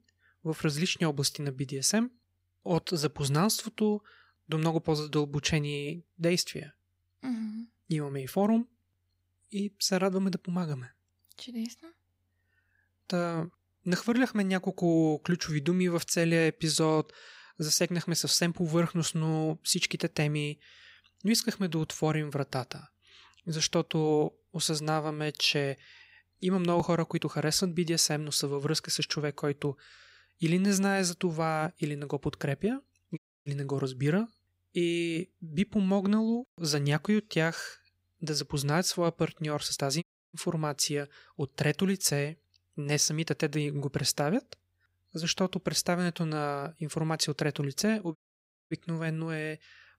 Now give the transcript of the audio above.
в различни области на BDSM. От запознанството до много по-задълбочени действия. Mm-hmm. Имаме и форум и се радваме да помагаме. Чудесно. Та, нахвърляхме няколко ключови думи в целия епизод, засегнахме съвсем повърхностно всичките теми, но искахме да отворим вратата, защото осъзнаваме, че има много хора, които харесват BDSM, но са във връзка с човек, който или не знае за това, или не го подкрепя, или не го разбира. И би помогнало за някой от тях да запознаят своя партньор с тази информация от трето лице, не самите те да им го представят, защото представянето на информация от трето лице обикновено е